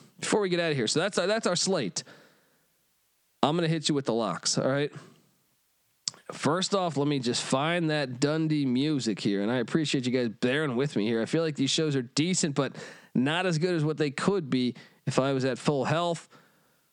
before we get out of here, so that's uh, that's our slate. I'm gonna hit you with the locks, all right. First off, let me just find that Dundee music here, and I appreciate you guys bearing with me here. I feel like these shows are decent, but not as good as what they could be. If I was at full health,